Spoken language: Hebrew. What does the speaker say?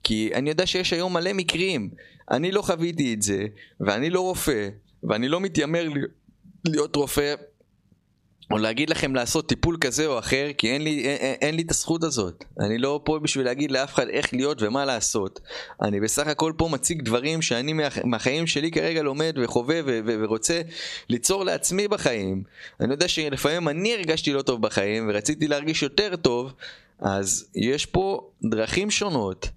כי אני יודע שיש היום מלא מקרים אני לא חוויתי את זה ואני לא רופא ואני לא מתיימר להיות רופא או להגיד לכם לעשות טיפול כזה או אחר, כי אין לי, א- א- א- אין לי את הזכות הזאת. אני לא פה בשביל להגיד לאף אחד איך להיות ומה לעשות. אני בסך הכל פה מציג דברים שאני מה... מהחיים שלי כרגע לומד וחווה ו- ו- ורוצה ליצור לעצמי בחיים. אני יודע שלפעמים אני הרגשתי לא טוב בחיים ורציתי להרגיש יותר טוב, אז יש פה דרכים שונות